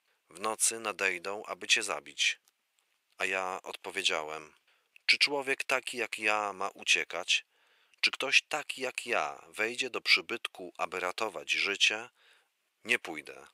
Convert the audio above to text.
w nocy nadejdą, aby cię zabić. A ja odpowiedziałem. Czy człowiek taki jak ja ma uciekać, czy ktoś taki jak ja wejdzie do przybytku, aby ratować życie? Nie pójdę.